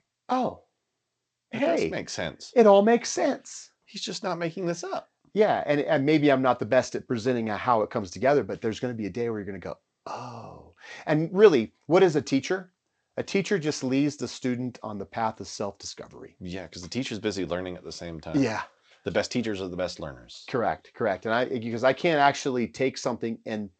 Oh, but Hey, it makes sense. It all makes sense. He's just not making this up yeah and, and maybe i'm not the best at presenting a how it comes together but there's going to be a day where you're going to go oh and really what is a teacher a teacher just leaves the student on the path of self-discovery yeah because the teacher's busy learning at the same time yeah the best teachers are the best learners correct correct and i because i can't actually take something and